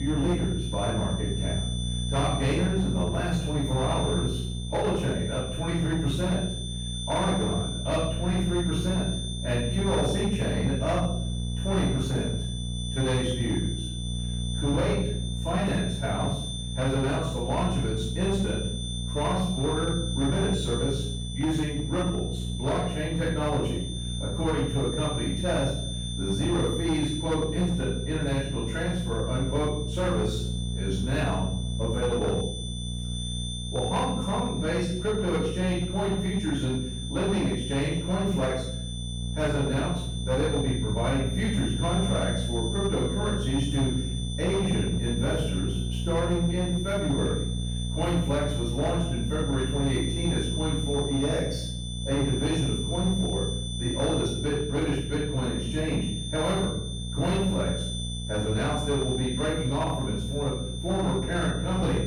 your leaders by market cap. Top gainers in the last 24 hours. Holochain up 23%. Aragon up 23%. And QLC chain up 20%. Today's news Kuwait Finance House has announced the launch of its instant cross border remittance service using Ripple's blockchain technology. According to a company test, the zero fees, quote, instant international transfer, unquote, service is now available. Well, Hong Kong based crypto exchange Coin Futures and Lending Exchange CoinFlex. Has announced that it will be providing futures contracts for cryptocurrencies to Asian investors starting in February. CoinFlex was launched in February 2018 as CoinFloor EX, a division of CoinFloor, the oldest bit British Bitcoin exchange. However, CoinFlex has announced it will be breaking off from its former parent company.